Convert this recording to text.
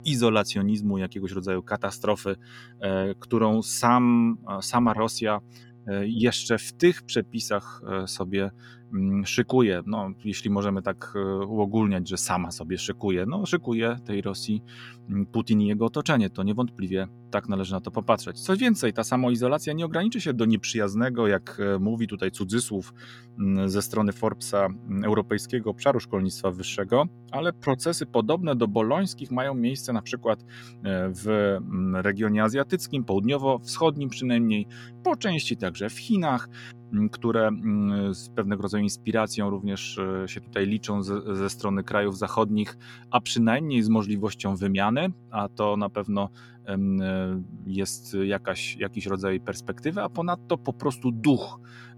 izolacjonizmu, jakiegoś rodzaju katastrofy, którą sam, sama Rosja jeszcze w tych przepisach sobie. Szykuje, no, jeśli możemy tak uogólniać, że sama sobie szykuje, no szykuje tej Rosji Putin i jego otoczenie. To niewątpliwie tak należy na to popatrzeć. Co więcej, ta samoizolacja nie ograniczy się do nieprzyjaznego, jak mówi tutaj cudzysłów ze strony Forbesa, europejskiego obszaru szkolnictwa wyższego, ale procesy podobne do bolońskich mają miejsce na przykład w regionie azjatyckim, południowo-wschodnim przynajmniej, po części także w Chinach. Które z pewnego rodzaju inspiracją również się tutaj liczą ze strony krajów zachodnich, a przynajmniej z możliwością wymiany, a to na pewno jest jakaś, jakiś rodzaj perspektywy, a ponadto po prostu duch